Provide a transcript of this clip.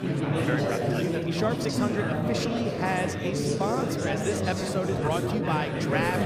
I'm very proud to tell you that the Sharp 600 officially has a sponsor, as this episode is brought to you by